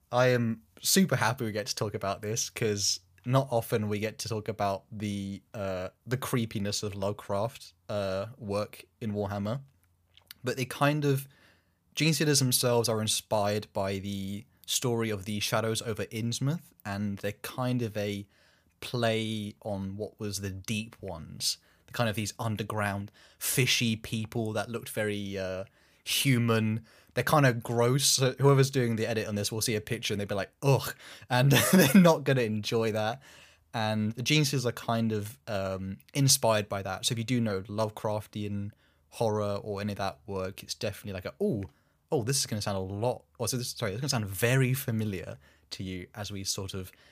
I am super happy we get to talk about this, because not often we get to talk about the uh, the creepiness of Lovecraft uh, work in Warhammer. But they kind of Genie Sealers themselves are inspired by the story of the shadows over Innsmouth, and they're kind of a play on what was the deep ones the kind of these underground fishy people that looked very uh human they're kind of gross whoever's doing the edit on this will see a picture and they'd be like ugh and they're not going to enjoy that and the geniuses are kind of um inspired by that so if you do know lovecraftian horror or any of that work it's definitely like oh oh this is going to sound a lot or oh, so this, sorry it's this going to sound very familiar to you as we sort of